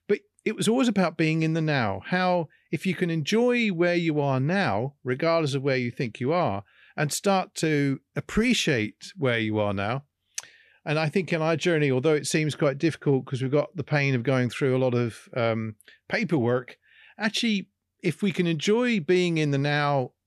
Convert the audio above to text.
but it was always about being in the now how if you can enjoy where you are now regardless of where you think you are and start to appreciate where you are now, and I think in our journey, although it seems quite difficult because we've got the pain of going through a lot of um, paperwork, actually, if we can enjoy being in the now